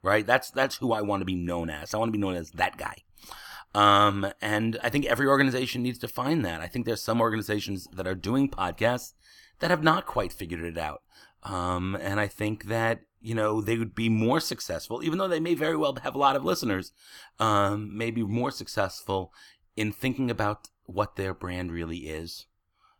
Right, that's that's who I want to be known as. I want to be known as that guy, um, and I think every organization needs to find that. I think there's some organizations that are doing podcasts that have not quite figured it out, um, and I think that you know they would be more successful, even though they may very well have a lot of listeners, um, maybe more successful in thinking about what their brand really is,